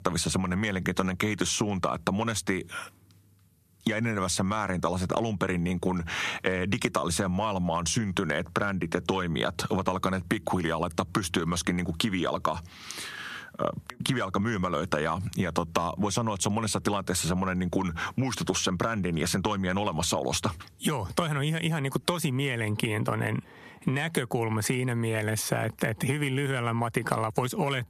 semmoinen mielenkiintoinen kehityssuunta, että monesti ja enenevässä määrin tällaiset alun perin niin kuin, e- digitaaliseen maailmaan syntyneet brändit ja toimijat ovat alkaneet pikkuhiljaa laittaa pystyyn myöskin niin kivijalka, e- myymälöitä ja, ja tota, voi sanoa, että se on monessa tilanteessa semmoinen niin kuin muistutus sen brändin ja sen toimijan olemassaolosta. Joo, toihan on ihan, ihan niin tosi mielenkiintoinen näkökulma siinä mielessä, että, että, hyvin lyhyellä matikalla voisi